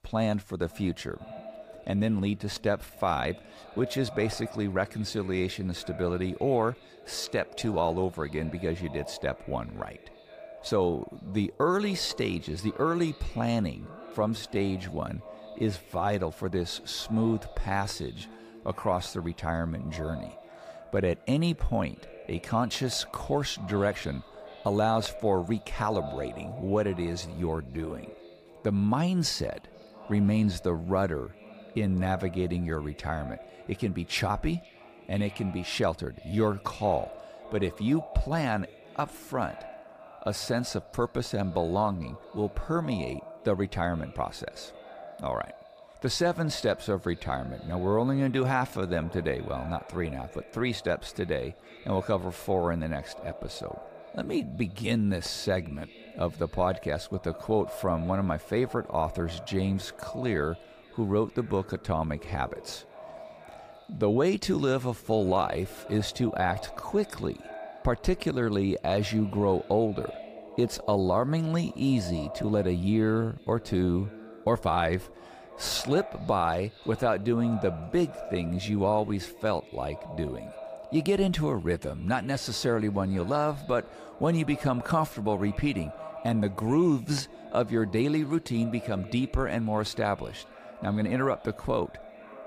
planned for the future and then lead to step five, which is basically reconciliation and stability, or step two all over again because you did step one right. So the early stages, the early planning from stage one, is vital for this smooth passage across the retirement journey. But at any point, a conscious course direction allows for recalibrating what it is you're doing. The mindset remains the rudder in navigating your retirement. It can be choppy and it can be sheltered, your call. But if you plan up front, a sense of purpose and belonging will permeate the retirement process. All right. The seven steps of retirement. Now, we're only going to do half of them today. Well, not three and a half, but three steps today. And we'll cover four in the next episode. Let me begin this segment of the podcast with a quote from one of my favorite authors, James Clear, who wrote the book Atomic Habits. The way to live a full life is to act quickly, particularly as you grow older. It's alarmingly easy to let a year or two or five slip by without doing the big things you always felt like doing you get into a rhythm not necessarily one you love but one you become comfortable repeating and the grooves of your daily routine become deeper and more established now i'm going to interrupt the quote